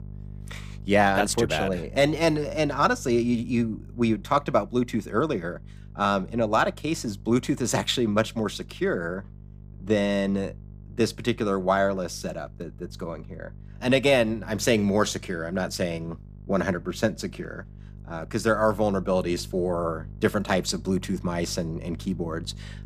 yeah that's unfortunately. too bad and, and, and honestly you, you we talked about bluetooth earlier um, in a lot of cases bluetooth is actually much more secure than this particular wireless setup that, that's going here and again i'm saying more secure i'm not saying 100% secure because uh, there are vulnerabilities for different types of Bluetooth mice and, and keyboards,